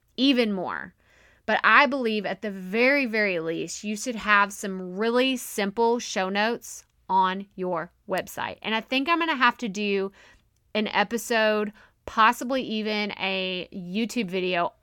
even more. But I believe at the very, very least, you should have some really simple show notes on your website. And I think I'm gonna have to do an episode, possibly even a YouTube video